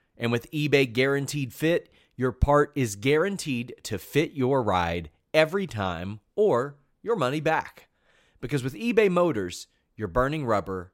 And with eBay Guaranteed Fit, your part is guaranteed to fit your ride every time or your money back. Because with eBay Motors, you're burning rubber,